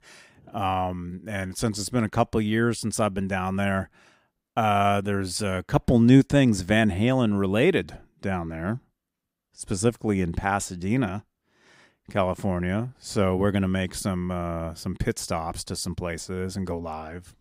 um, and since it's been a couple years since I've been down there, uh, there's a couple new things Van Halen related down there, specifically in Pasadena, California. So we're going to make some uh, some pit stops to some places and go live